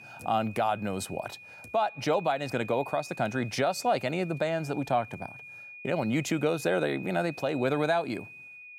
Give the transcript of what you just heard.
on God knows what. But Joe Biden is going to go across the country just like any of the bands that we talked about. You know, when you two goes there, they you know they play with or without you.